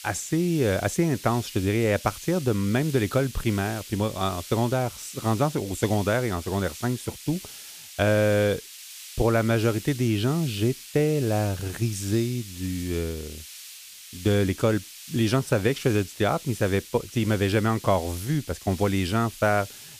assez, assez intense, je te dirais, et à partir de même de l'école primaire. Puis moi, en secondaire, rendu en rendant au secondaire et en secondaire 5 surtout... Euh, pour la majorité des gens, j'étais la risée du, euh, de l'école. Les gens savaient que je faisais du théâtre, mais ils ne m'avaient jamais encore vu parce qu'on voit les gens faire